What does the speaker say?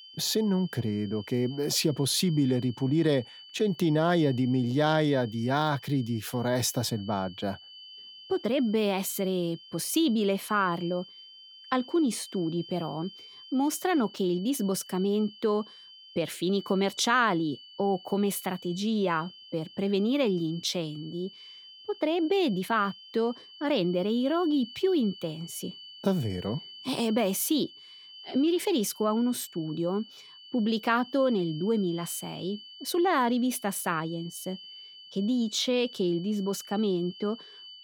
se non credo che sia possibile ripulire centinaia di migliaia di acri di foresta selvaggia. Potrebbe essere possibile farlo. Alcuni studi, però, mostrano che il disboscamento per fini commerciali o come strategia per prevenire gli incendi, potrebbe di fatto rendere i roghi più intensi. Davvero? Eh beh sì, mi riferisco a uno studio pubblicato nel 2006 sulla rivista Science che dice che il disboscamento